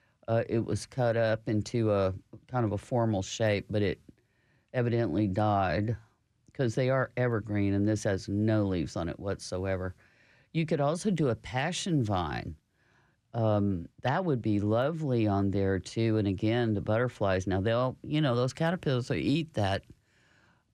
Uh, it was cut up into a kind of a formal shape, but it evidently died. Because they are evergreen and this has no leaves on it whatsoever. You could also do a passion vine. Um, that would be lovely on there too. And again, the butterflies, now they'll, you know, those caterpillars will eat that